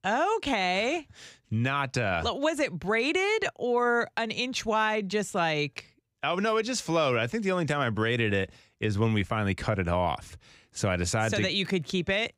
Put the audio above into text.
Okay. Not. Uh, L- was it braided or an inch wide, just like? Oh no! It just flowed. I think the only time I braided it is when we finally cut it off. So I decided so to, that you could keep it.